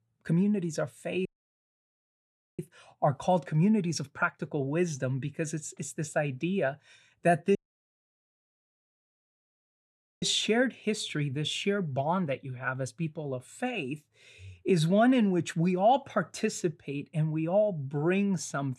communities of faith are called communities of practical wisdom because it's it's this idea that this shared history, this shared bond that you have as people of faith is one in which we all participate and we all bring